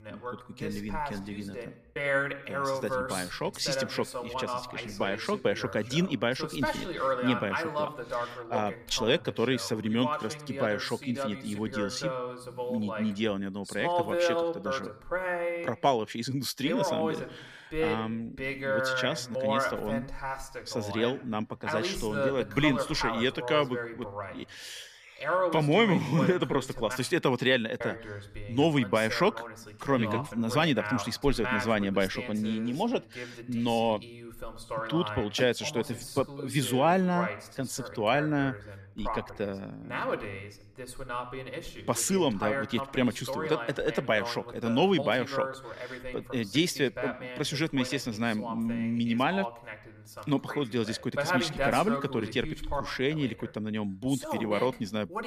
Кто такой Кен Левин? Кен Левин — это uh, создатель Bioshock, System Shock, и в частности, конечно Bioshock, Bioshock 1 и Bioshock Infinite, не Bioshock 2. Uh, человек, который со времен как раз-таки Bioshock Infinite и его DLC не, не делал ни одного проекта, вообще как-то даже пропал вообще из индустрии, на самом деле. Uh, и вот сейчас, наконец-то, он созрел нам показать, что он делает. Блин, слушай, и это как бы... Вот, и, по-моему, это просто класс. То есть это вот реально, это новый Bioshock, кроме mm-hmm. как в названии, да, потому что использовать название Bioshock он не, не может, но тут получается, что это в, по, визуально, концептуально и как-то посылом, да, вот я прямо чувствую, вот это, это Bioshock, это новый Bioshock. Действие, про сюжет мы, естественно, знаем минимально, но, походу дела, здесь какой-то космический корабль, который терпит крушение или какой-то там на нем бунт, переворот, не знаю,